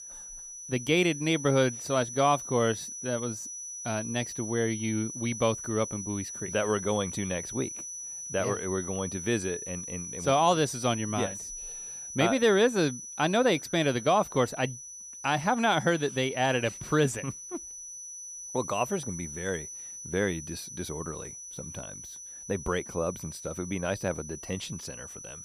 the gated neighborhood slash golf course that was. Uh, next to where you we both grew up in bowie's creek that we're going to next week that yeah. we're, we're going to visit and, and, and so all this is on your mind yes. maybe uh, there is a i know they expanded the golf course i, I have not heard that they added a prison well golfers can be very very dis- disorderly sometimes they break clubs and stuff it would be nice to have a detention center for them